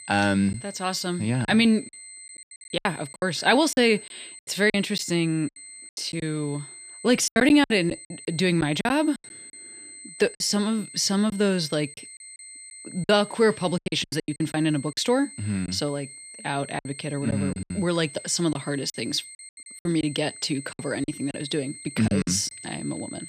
Um, that's awesome. Yeah, I mean, yeah, of course. I will say it's very interesting to like starting out in doing my job. The some of some of those like the queer publications that you can find in a bookstore. Mm-hmm. So like out advocate or whatever mm-hmm. were like the, some of the hardest things for me to get to cover anything that I was doing because I'm mm-hmm. a woman.